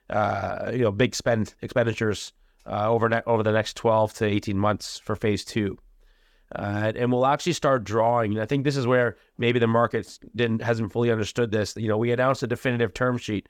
Uh, you know, big spend expenditures uh, over ne- over the next 12 to 18 months for phase two, uh, and we'll actually start drawing. I think this is where maybe the market didn't hasn't fully understood this. You know, we announced a definitive term sheet.